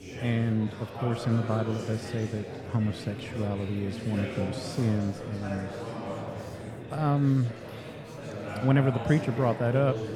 and of course in the Bible it does say that homosexuality is one of those sins. And um, whenever the preacher brought that up,